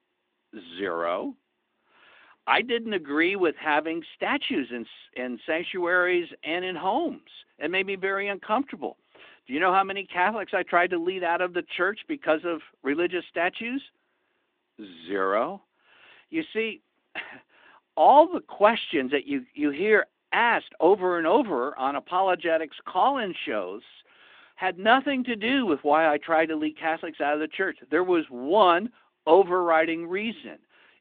Zero. I didn't agree with having statues in, in sanctuaries and in homes. It made me very uncomfortable. Do you know how many Catholics I tried to lead out of the church because of religious statues? Zero. You see, all the questions that you, you hear asked over and over on apologetics call in shows had nothing to do with why I tried to lead Catholics out of the church. There was one overriding reason.